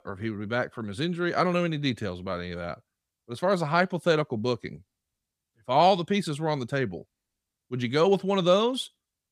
or if he would be back from his injury. I don't know any details about any of that. But as far as a hypothetical booking, if all the pieces were on the table, would you go with one of those